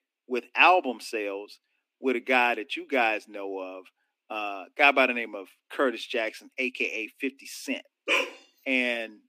with album sales with a guy that you guys know of, uh guy by the name of Curtis Jackson aka 50 Cent. And